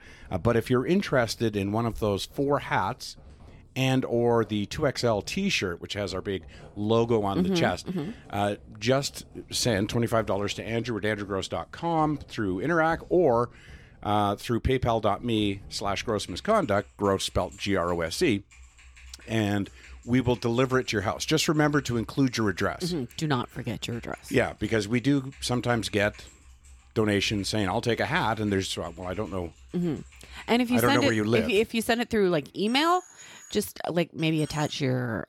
Uh, but if you're interested in one of those four hats. And or the 2XL t shirt, which has our big logo on mm-hmm, the chest. Mm-hmm. Uh, just send $25 to Andrew at AndrewGross.com through Interact or uh, through PayPal.me slash gross misconduct, gross spelt G R O S E. And we will deliver it to your house. Just remember to include your address. Mm-hmm. Do not forget your address. Yeah, because we do sometimes get donations saying, I'll take a hat. And there's, well, I don't know. Mm-hmm and if you, I don't send know it, where you live. If, if you send it through like email just like maybe attach your